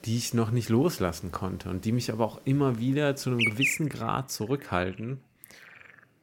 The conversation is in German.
die ich noch nicht loslassen konnte und die mich aber auch immer wieder zu einem gewissen Grad zurückhalten,